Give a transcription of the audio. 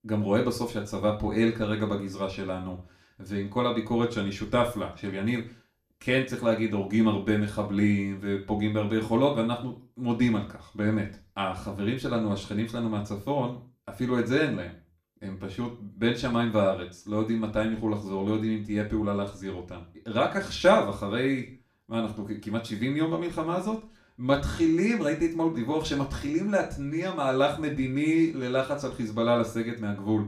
גם רואה בסוף שהצבא פועל כרגע בגזרה שלנו, ועם כל הביקורת שאני שותף לה, של יניב, כן צריך להגיד, הורגים הרבה מחבלים ופוגעים בהרבה יכולות, ואנחנו מודים על כך, באמת. החברים שלנו, השכנים שלנו מהצפון, אפילו את זה אין להם. הם פשוט בין שמיים וארץ, לא יודעים מתי הם יוכלו לחזור, לא יודעים אם תהיה פעולה להחזיר אותם. רק עכשיו, אחרי, מה, אנחנו כמעט 70 יום במלחמה הזאת? מתחילים, ראיתי אתמול דיווח שמתחילים להתניע מהלך מדיני ללחץ על חיזבאללה לסגת מהגבול.